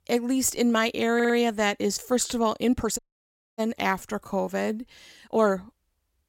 at least in my area, that is first of all in person after COVID or